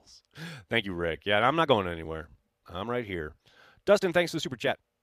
Thank you, Rick. Yeah, I'm not going anywhere. I'm right here. Dustin, thanks for the super chat.